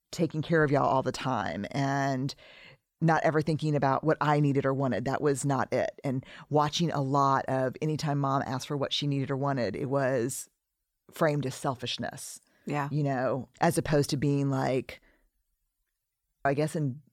Taking care of y'all all the time and not ever thinking about what I needed or wanted. That was not it. And watching a lot of anytime mom asked for what she needed or wanted, it was framed as selfishness. Yeah. You know, as opposed to being like, I guess in...